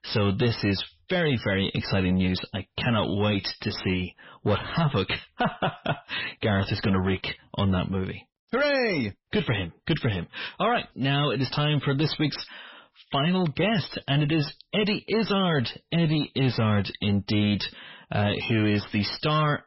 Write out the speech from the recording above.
So this is very very exciting news. I cannot wait to see what Havoc Gareth is going to wreak on that movie. Hooray! Good for him, good for him. All right, now it is time for this week's final guest, and it is Eddie Izzard. Eddie Izzard, indeed, uh, who is the star